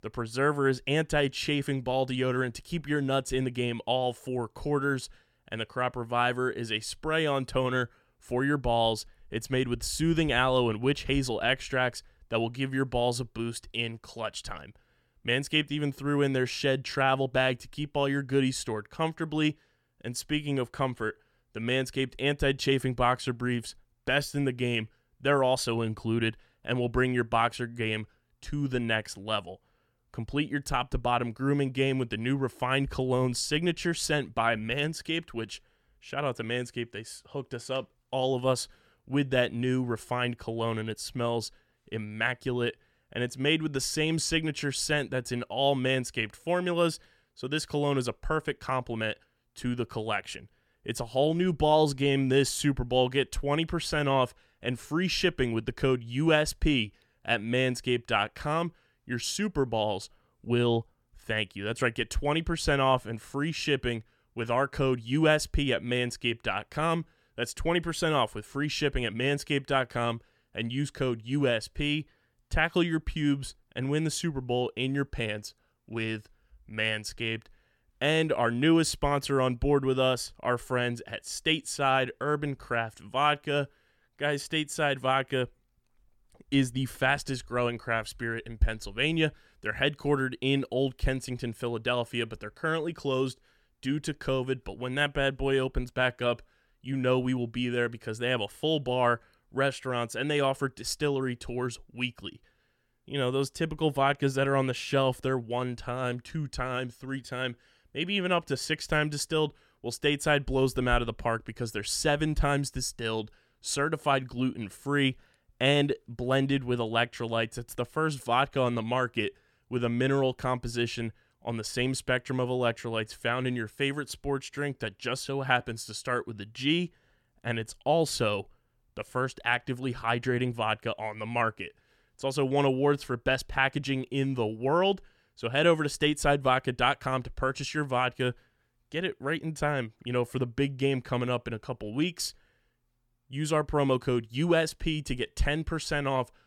The Preserver is anti chafing ball deodorant to keep your nuts in the game all four quarters. And the Crop Reviver is a spray on toner for your balls. It's made with soothing aloe and witch hazel extracts that will give your balls a boost in clutch time. Manscaped even threw in their shed travel bag to keep all your goodies stored comfortably. And speaking of comfort, the Manscaped anti chafing boxer briefs, best in the game, they're also included and will bring your boxer game to the next level. Complete your top to bottom grooming game with the new refined cologne signature sent by Manscaped, which shout out to Manscaped, they hooked us up, all of us, with that new refined cologne, and it smells immaculate. And it's made with the same signature scent that's in all Manscaped formulas. So, this cologne is a perfect complement to the collection. It's a whole new balls game this Super Bowl. Get 20% off and free shipping with the code USP at manscaped.com. Your Super Balls will thank you. That's right. Get 20% off and free shipping with our code USP at manscaped.com. That's 20% off with free shipping at manscaped.com and use code USP. Tackle your pubes and win the Super Bowl in your pants with Manscaped. And our newest sponsor on board with us, our friends at Stateside Urban Craft Vodka. Guys, Stateside Vodka is the fastest growing craft spirit in Pennsylvania. They're headquartered in Old Kensington, Philadelphia, but they're currently closed due to COVID. But when that bad boy opens back up, you know we will be there because they have a full bar. Restaurants and they offer distillery tours weekly. You know, those typical vodkas that are on the shelf, they're one time, two time, three time, maybe even up to six time distilled. Well, stateside blows them out of the park because they're seven times distilled, certified gluten free, and blended with electrolytes. It's the first vodka on the market with a mineral composition on the same spectrum of electrolytes found in your favorite sports drink that just so happens to start with a G. And it's also the first actively hydrating vodka on the market. It's also won awards for best packaging in the world. So head over to statesidevodka.com to purchase your vodka. Get it right in time, you know, for the big game coming up in a couple weeks. Use our promo code USP to get 10% off